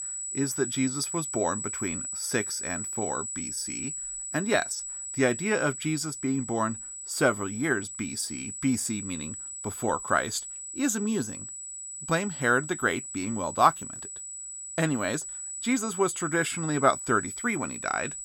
is that Jesus was born between 6 and 4 B.C. And yes, the idea of Jesus being born several years B.C. B.C. meaning before Christ is amusing. Blame Herod the Great, being well documented. Anyways, Jesus was traditionally about thirty three when he died,